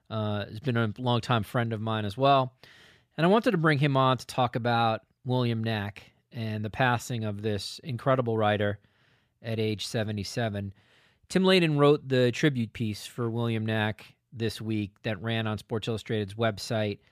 Uh, he's been a longtime friend of mine as well. And I wanted to bring him on to talk about William Knack. And the passing of this incredible writer at age 77. Tim Layden wrote the tribute piece for William Knack this week that ran on Sports Illustrated's website.